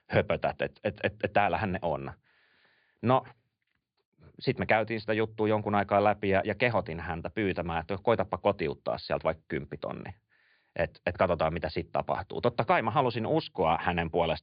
höpötät, että, että, et, et täällähän ne on. No, sitten me käytiin sitä juttua jonkun aikaa läpi ja, ja, kehotin häntä pyytämään, että koitapa kotiuttaa sieltä vaikka kymppitonni. Että et katsotaan, mitä sitten tapahtuu. Totta kai mä halusin uskoa hänen